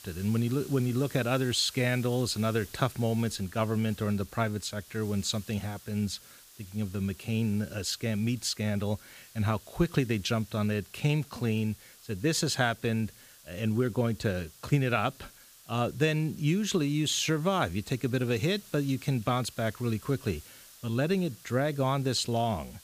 it. And when you look, when you look at other scandals and other tough moments in government or in the private sector, when something happens, thinking of the McCain uh, scam, meat scandal and how quickly they jumped on it, came clean, said this has happened, and we're going to clean it up. Uh, then usually you survive, you take a bit of a hit, but you can bounce back really quickly. But letting it drag on this long,